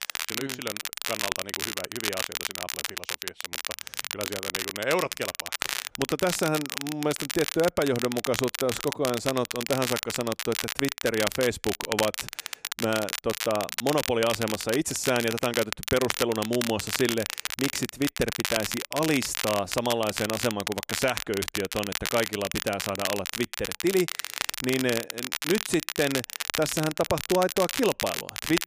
siinä on mm. yksilön kannalta niinku hyvä, hyviä asioita siinä Applen filosofiassa, mutta kyllä sieltä niinku ne eurot kelpaa. Mutta tässähän mun mielestä tietty epäjohdonmukaisuutta, jos koko ajan sanot, on tähän saakka sanottu, että Twitter ja Facebook ovat monopoli tota, monopoliasemassa itsessään, ja tätä on käytetty perusteluna muun muassa sille, miksi Twitter pitäisi alistaa samanlaiseen asemaan kuin vaikka sähköyhtiöt on, että kaikilla pitää saada olla Twitter-tili, niin e, nyt sitten tässähän tapahtuu aitoa kilpailua.